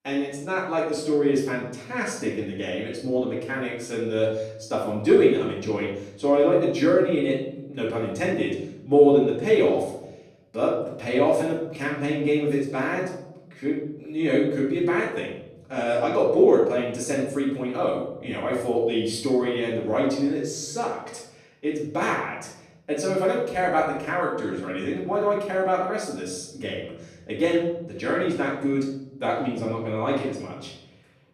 and it's not like the story is fantastic in the game. It's more the mechanics and the stuff I'm doing that I'm enjoying. So I like the journey in it—no pun intended—more than the payoff. But the payoff in a campaign game, if it's bad, could you know, could be a bad thing. Uh, I got bored playing Descent 3.0. You know, I fought the story and the writing, and it sucked. It's bad. And so, if I don't care about the characters or anything, why do I care about the rest of this game? Again, the journey's not good. That means I'm not going to like it as much.